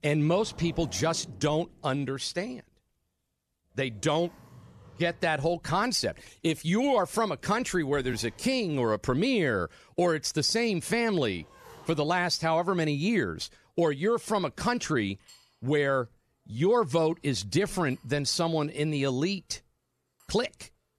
and most people just don't understand. They don't. Get that whole concept. If you are from a country where there's a king or a premier, or it's the same family for the last however many years, or you're from a country where your vote is different than someone in the elite clique,